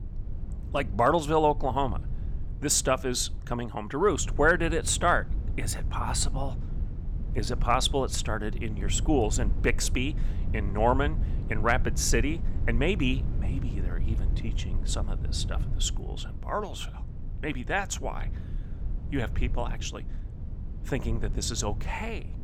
like Bartlesville, Oklahoma, this stuff is coming home to roost. Where did it start? Is it possible? Is it possible it started in your schools in Bixby, in Norman, in Rapid City? And maybe, maybe they're even teaching some of this stuff at the schools in Bartlesville. Maybe that's why you have people actually thinking that this is okay.